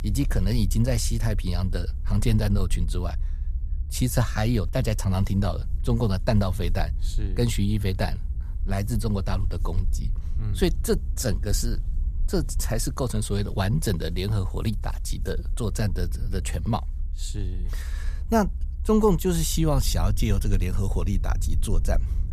以及可能已经在西太平洋的航舰战斗群之外，其实还有大家常常听到的中共的弹道飞弹，是跟徐逸飞弹来自中国大陆的攻击。嗯，所以这整个是，这才是构成所谓的完整的联合火力打击的作战的的全貌。是，那中共就是希望想要借由这个联合火力打击作战。